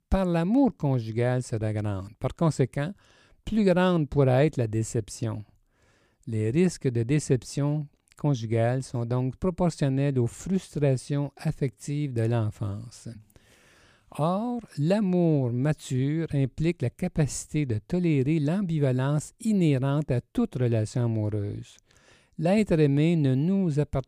par l'amour conjugal sera grande. Par conséquent, plus grande pourra être la déception. Les risques de déception conjugale sont donc proportionnels aux frustrations affectives de l'enfance. Or, l'amour mature implique la capacité de tolérer l'ambivalence inhérente à toute relation amoureuse. L'être aimé ne nous